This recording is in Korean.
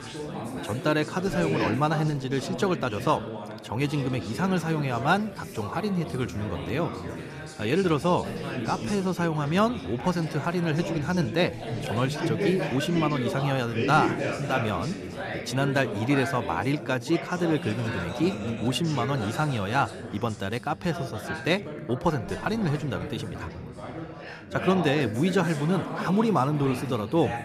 전달에 카드 사용을 얼마나 했는지를 실적을 따져서 정해진 금액 이상을 사용해야만 각종 할인 혜택을 주는 건데요 예를 들어서 카페에서 사용하면 5% 할인을 해주긴 하는데 전월 실적이 50만원 이상이어야 된다 한다면 지난달 1일에서 말일까지 카드를 긁은 금액이 50만 원 이상이어야 이번 달에 카페에서 썼을 때5% 할인을 해 준다는 뜻입니다. 자, 그런데 무이자 할부는 아무리 많은 돈을 쓰더라도